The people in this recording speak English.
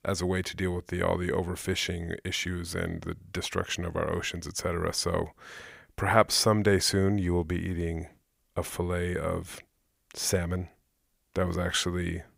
as a way to deal with the all the overfishing issues and the destruction of our oceans et cetera so perhaps someday soon you will be eating a fillet of salmon that was actually